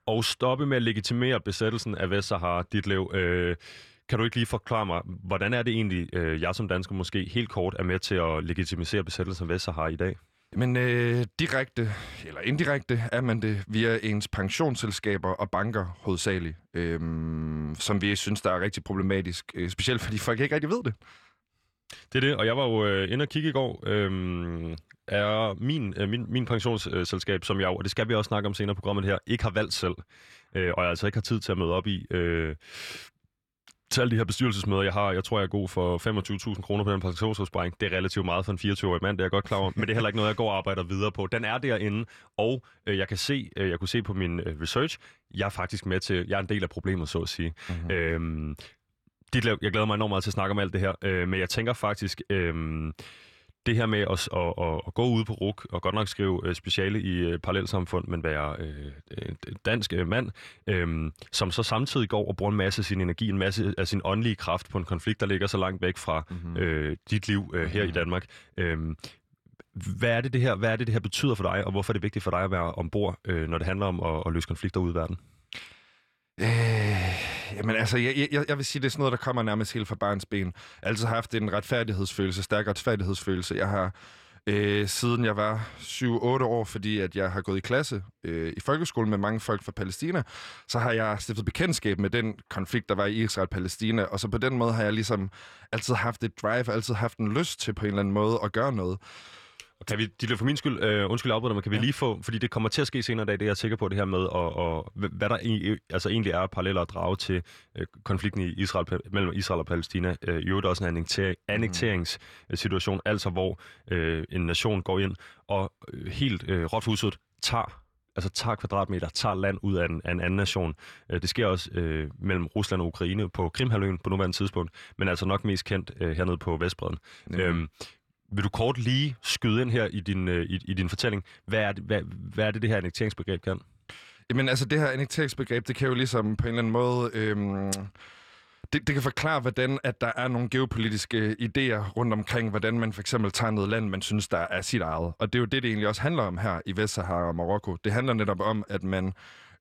Og stoppe med at legitimere besættelsen af Vestsahara, liv, øh, Kan du ikke lige forklare mig, hvordan er det egentlig, jeg som dansker måske helt kort er med til at legitimisere besættelsen af Vestsahara i dag? Men øh, direkte eller indirekte er man det via ens pensionsselskaber og banker hovedsageligt, øh, som vi synes der er rigtig problematisk. Øh, specielt fordi folk ikke rigtig ved det. Det er det, og jeg var jo øh, inde og kigge i går. Øh, er min, min, min pensionsselskab, som jeg, og det skal vi også snakke om senere på programmet her, ikke har valgt selv? Øh, og jeg altså ikke har tid til at møde op i. Øh, til alle de her bestyrelsesmøder, jeg har, jeg tror, jeg er god for 25.000 kroner på den pensionsudspræng. Det er relativt meget for en 24-årig mand, det er jeg godt klar over. Men det er heller ikke noget, jeg går og arbejder videre på. Den er derinde, og jeg kan se, jeg kunne se på min research, jeg er faktisk med til, jeg er en del af problemet, så at sige. Uh-huh. Øhm, det er, jeg glæder mig enormt meget til at snakke om alt det her, men jeg tænker faktisk... Øhm, det her med at, at gå ud på ruk og godt nok skrive speciale i parallelsamfund, men være dansk mand, som så samtidig går og bruger en masse af sin energi, en masse af sin åndelige kraft på en konflikt, der ligger så langt væk fra dit liv her i Danmark. Hvad er det det her, Hvad er det, det her betyder det for dig, og hvorfor er det vigtigt for dig at være ombord, når det handler om at løse konflikter ud i verden? Øh, jamen altså, jeg, jeg, jeg, vil sige, det er sådan noget, der kommer nærmest helt fra barns ben. Jeg har altid haft en retfærdighedsfølelse, stærk retfærdighedsfølelse. Jeg har, øh, siden jeg var 7-8 år, fordi at jeg har gået i klasse øh, i folkeskolen med mange folk fra Palæstina, så har jeg stiftet bekendtskab med den konflikt, der var i Israel Palæstina. Og så på den måde har jeg ligesom altid haft et drive, altid haft en lyst til på en eller anden måde at gøre noget og okay. vi de for min skyld uh, undskyld mig, man kan ja. vi lige få fordi det kommer til at ske senere i dag, det er jeg sikker på det her med og, og hvad der e, altså egentlig er paralleller at drage til uh, konflikten i Israel, mellem Israel og Palæstina. Uh, jo det også en anning til annekterings situation, altså hvor uh, en nation går ind og helt uh, råt huset tager altså tager kvadratmeter tager land ud af en, af en anden nation. Uh, det sker også uh, mellem Rusland og Ukraine på Krimhalvøen på nuværende tidspunkt, men altså nok mest kendt uh, hernede på Vestbredden. Okay. Uh, vil du kort lige skyde ind her i din, i, i din fortælling? Hvad er, det, hvad, hvad er det, det, her annekteringsbegreb kan? Jamen altså, det her annekteringsbegreb, det kan jo ligesom på en eller anden måde... Øhm, det, det, kan forklare, hvordan at der er nogle geopolitiske idéer rundt omkring, hvordan man for eksempel tager noget land, man synes, der er sit eget. Og det er jo det, det egentlig også handler om her i Vestsahara og Marokko. Det handler netop om, at man